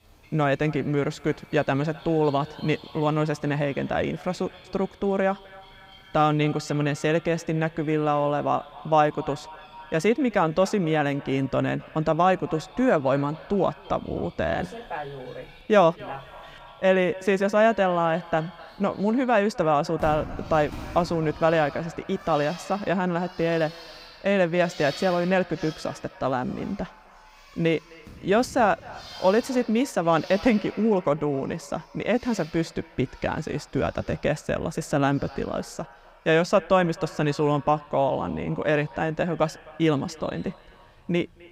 no etenkin myrskyt ja tämmöiset tulvat, niin luonnollisesti ne heikentää infrastruktuuria. Tämä on niinku selkeästi näkyvillä oleva vaikutus. Ja sitten mikä on tosi mielenkiintoinen, on tämä vaikutus työvoiman tuottavuuteen. Sepä sepäjuuri. Joo. Tillä. Eli siis jos ajatellaan, että No, mun hyvä ystävä asuu tai asuu nyt väliaikaisesti Italiassa, ja hän lähetti eilen, eile viestiä, että siellä oli 41 astetta lämmintä. Niin jos sä olit missä vaan etenkin ulkoduunissa, niin ethän sä pysty pitkään siis työtä tekemään sellaisissa lämpötiloissa. Ja jos sä oot toimistossa, niin sulla on pakko olla niin erittäin tehokas ilmastointi. Niin